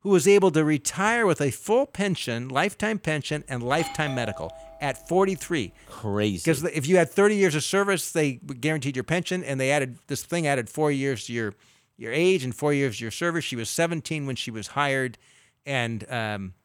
who was able to retire with a full pension lifetime pension and lifetime medical at 43 crazy because if you had 30 years of service they guaranteed your pension and they added this thing added four years to your, your age and four years to your service she was 17 when she was hired and